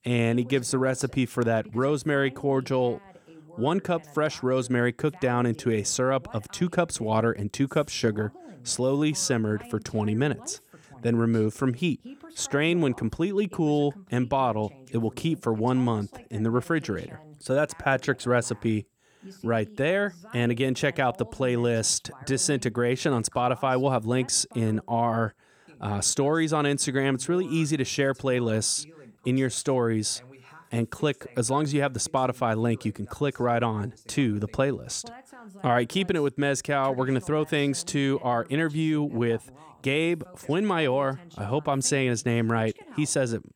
And he gives the recipe for that rosemary cordial one cup fresh rosemary cooked down into a syrup of two cups water and two cups sugar slowly simmered for 20 minutes then remove from heat strain when completely cool and bottle it will keep for one month in the refrigerator so that's patrick's recipe right there and again check out the playlist disintegration on spotify we'll have links in our uh, stories on instagram it's really easy to share playlists in your stories and click as long as you have the Spotify link, you can click right on to the playlist. All right, keeping it with Mezcal, we're going to throw things to our interview with Gabe Fuenmayor. I hope I'm saying his name right. He says it,